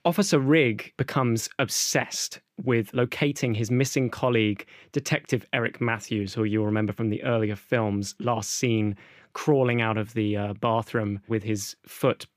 Officer Rig becomes obsessed with locating his missing colleague, Detective Eric Matthews, who you'll remember from the earlier films, last seen crawling out of the uh, bathroom with his foot